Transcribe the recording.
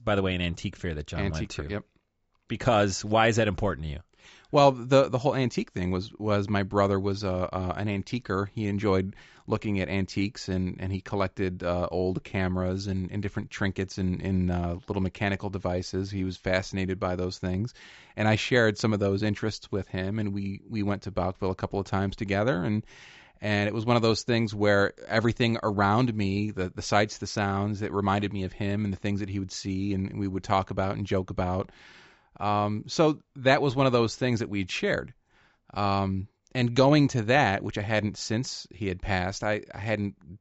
by the way an antique fair that John went to. Yep because why is that important to you? well, the, the whole antique thing was was my brother was a, a, an antiquer. he enjoyed looking at antiques, and, and he collected uh, old cameras and, and different trinkets and, and uh, little mechanical devices. he was fascinated by those things. and i shared some of those interests with him, and we, we went to buckville a couple of times together, and, and it was one of those things where everything around me, the, the sights, the sounds, it reminded me of him and the things that he would see and we would talk about and joke about. Um so that was one of those things that we'd shared. Um and going to that, which I hadn't since he had passed, I, I hadn't